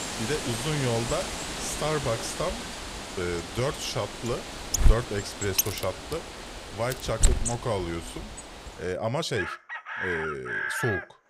Bir de uzun yolda Starbucks'tan dört e, 4 şatlı Dört ekspres soşatlı white chocolate mocha alıyorsun hmm. e, ama şey e, soğuk